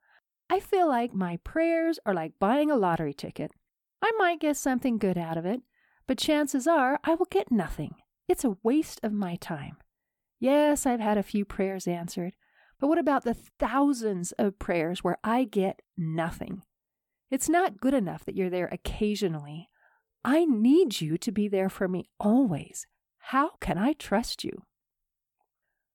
I feel like my prayers are like buying a lottery ticket. I might get something good out of it, but chances are I will get nothing. It's a waste of my time. Yes, I've had a few prayers answered, but what about the thousands of prayers where I get nothing? It's not good enough that you're there occasionally. I need you to be there for me always. How can I trust you?